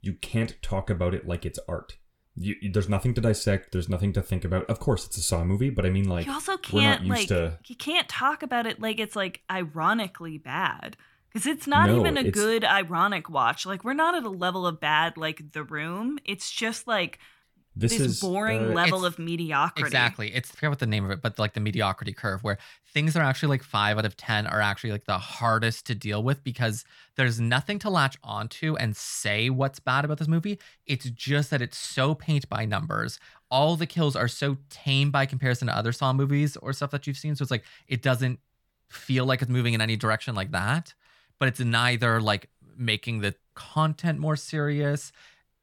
you can't talk about it like it's art. You, there's nothing to dissect there's nothing to think about of course, it's a saw movie, but I mean like you also can't we're not used like to... you can't talk about it like it's like ironically bad because it's not no, even a it's... good ironic watch like we're not at a level of bad like the room it's just like. This, this is boring the, level of mediocrity exactly it's I forget what the name of it but like the mediocrity curve where things are actually like five out of ten are actually like the hardest to deal with because there's nothing to latch onto and say what's bad about this movie it's just that it's so paint-by-numbers all the kills are so tame by comparison to other saw movies or stuff that you've seen so it's like it doesn't feel like it's moving in any direction like that but it's neither like making the content more serious